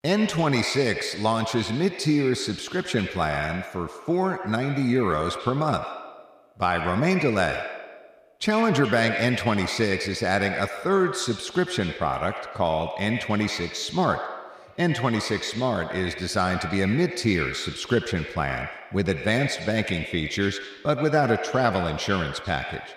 N26 launches mid-tier subscription plan for 490 euros per month. By Romain DeLay. Challenger Bank N26 is adding a third subscription product called N26 Smart. N26 Smart is designed to be a mid tier subscription plan with advanced banking features but without a travel insurance package.